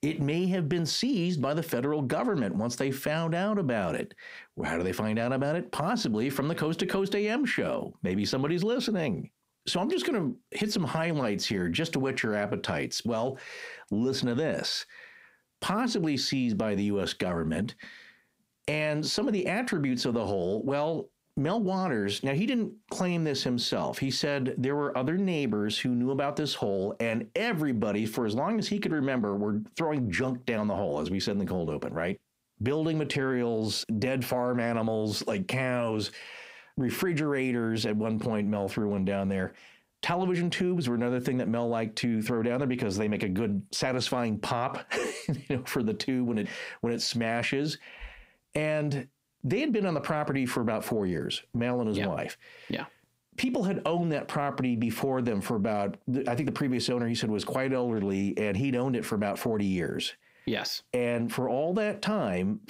It may have been seized by the federal government once they found out about it. How do they find out about it? Possibly from the Coast to Coast AM show. Maybe somebody's listening. So I'm just going to hit some highlights here just to whet your appetites. Well, listen to this. Possibly seized by the US government. And some of the attributes of the hole. Well, Mel Waters, now he didn't claim this himself. He said there were other neighbors who knew about this hole, and everybody, for as long as he could remember, were throwing junk down the hole, as we said in the cold open, right? building materials dead farm animals like cows refrigerators at one point mel threw one down there television tubes were another thing that mel liked to throw down there because they make a good satisfying pop you know, for the tube when it when it smashes and they had been on the property for about four years mel and his yep. wife yeah people had owned that property before them for about i think the previous owner he said was quite elderly and he'd owned it for about 40 years Yes, and for all that time,